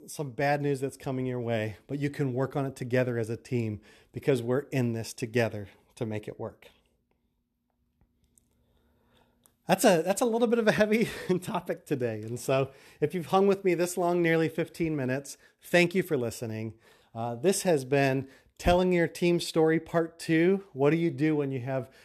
some bad news that's coming your way, but you can work on it together as a team because we're in this together to make it work. That's a, that's a little bit of a heavy topic today. And so, if you've hung with me this long, nearly 15 minutes, thank you for listening. Uh, this has been Telling Your Team Story Part Two. What do you do when you have